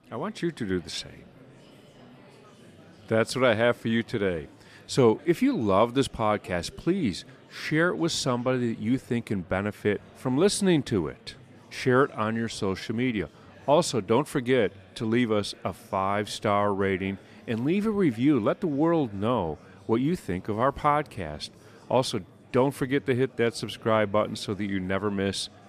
I want you to do the same. That's what I have for you today. So if you love this podcast, please share it with somebody that you think can benefit from listening to it. Share it on your social media. Also, don't forget to leave us a 5-star rating and leave a review let the world know what you think of our podcast also don't forget to hit that subscribe button so that you never miss